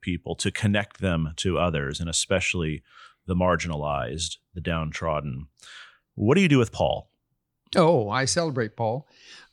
people to connect them to others, and especially the marginalized, the downtrodden. What do you do with Paul? Oh, I celebrate Paul.